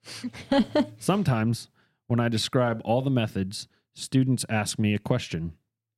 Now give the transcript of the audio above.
sometimes when I describe all the methods, students ask me a question